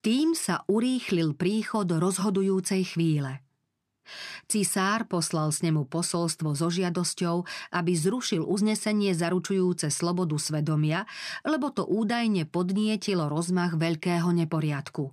Tým sa urýchlil príchod rozhodujúcej chvíle. Cisár poslal s nemu posolstvo so žiadosťou, aby zrušil uznesenie zaručujúce slobodu svedomia, lebo to údajne podnietilo rozmach veľkého neporiadku.